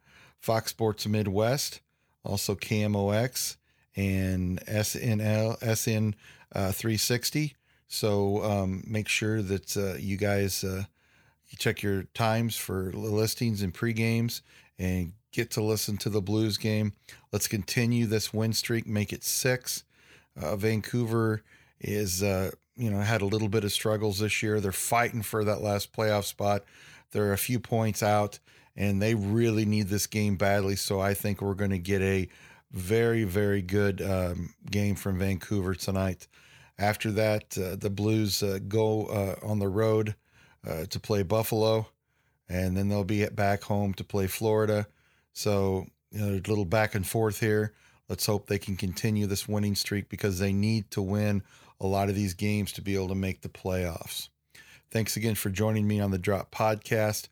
Fox Sports Midwest, also KMOX and SNL SN uh, 360. So um, make sure that uh, you guys uh, you check your times for listings and pre games and get to listen to the Blues game. Let's continue this win streak, make it six. Uh, Vancouver is, uh, you know, had a little bit of struggles this year. They're fighting for that last playoff spot. They're a few points out, and they really need this game badly. So I think we're going to get a very, very good um, game from Vancouver tonight. After that, uh, the Blues uh, go uh, on the road uh, to play Buffalo, and then they'll be back home to play Florida. So, you know, there's a little back and forth here. Let's hope they can continue this winning streak because they need to win a lot of these games to be able to make the playoffs. Thanks again for joining me on the Drop Podcast.